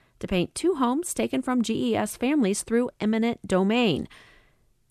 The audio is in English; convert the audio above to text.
to paint two homes taken from GES families through eminent domain.